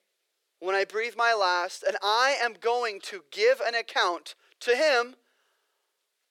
when I breathe my last and I am going to give an account to Him.